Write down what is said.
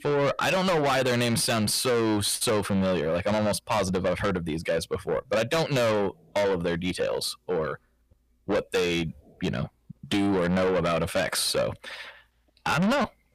I don't know why their names sound so so familiar. Like I'm almost positive I've heard of these guys before, but I don't know all of their details or what they you know do or know about effects. So I don't know.